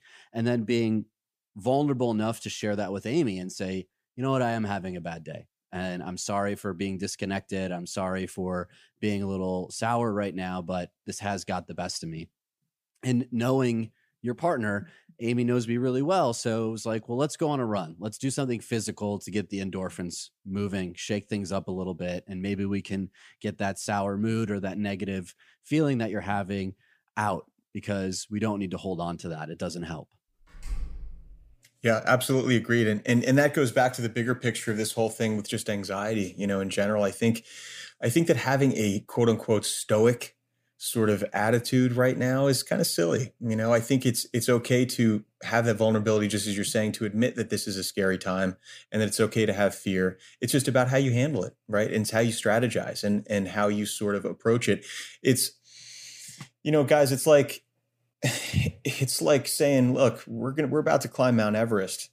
and then being vulnerable enough to share that with amy and say you know what i am having a bad day and I'm sorry for being disconnected. I'm sorry for being a little sour right now, but this has got the best of me. And knowing your partner, Amy knows me really well. So it was like, well, let's go on a run. Let's do something physical to get the endorphins moving, shake things up a little bit. And maybe we can get that sour mood or that negative feeling that you're having out because we don't need to hold on to that. It doesn't help. Yeah, absolutely agreed. And, and and that goes back to the bigger picture of this whole thing with just anxiety, you know, in general. I think I think that having a quote unquote stoic sort of attitude right now is kind of silly. You know, I think it's it's okay to have that vulnerability, just as you're saying, to admit that this is a scary time and that it's okay to have fear. It's just about how you handle it, right? And it's how you strategize and and how you sort of approach it. It's, you know, guys, it's like it's like saying, "Look, we're gonna we're about to climb Mount Everest.